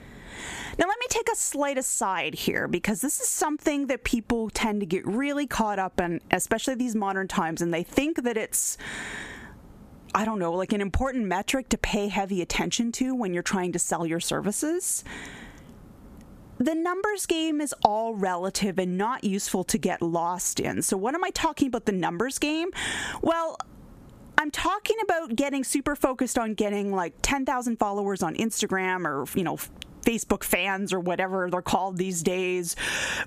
Now, let me take a slight aside here because this is something that people tend to get really caught up in, especially these modern times, and they think that it's, I don't know, like an important metric to pay heavy attention to when you're trying to sell your services. The numbers game is all relative and not useful to get lost in. So what am I talking about the numbers game? Well, I'm talking about getting super focused on getting like 10,000 followers on Instagram or you know Facebook fans or whatever they're called these days,